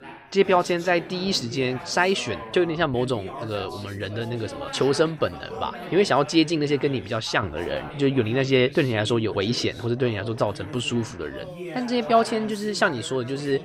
这些标签在第一时间筛选，就有点像某种那个我们人的那个什么求生本能吧，因为想要接近那些跟你比较像的人，就远离那些对你来说有危险或者对你来说造成不舒服的人。但这些标签就是像你说的，就是